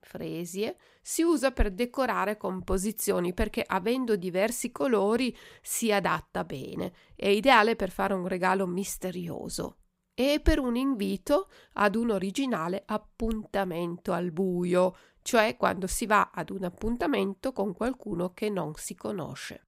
fresie, si usa per decorare composizioni perché avendo diversi colori si adatta bene, è ideale per fare un regalo misterioso e per un invito ad un originale appuntamento al buio, cioè quando si va ad un appuntamento con qualcuno che non si conosce.